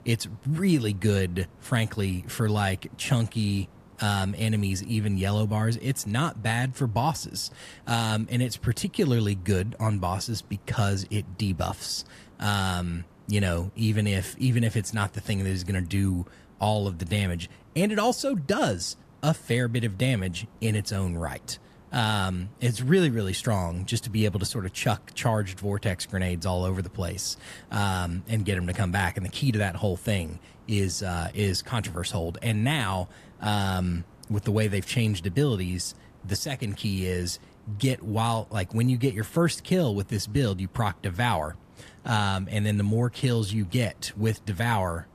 It's really good, frankly, for like chunky um enemies even yellow bars it's not bad for bosses um and it's particularly good on bosses because it debuffs um you know even if even if it's not the thing that is gonna do all of the damage and it also does a fair bit of damage in its own right um it's really really strong just to be able to sort of chuck charged vortex grenades all over the place um and get them to come back and the key to that whole thing is uh is controversial hold and now um with the way they've changed abilities the second key is get while like when you get your first kill with this build you proc devour um and then the more kills you get with devour